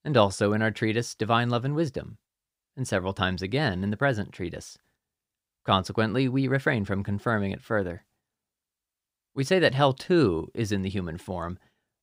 and also in our treatise Divine Love and Wisdom, and several times again in the present treatise. Consequently, we refrain from confirming it further. We say that hell, too, is in the human form,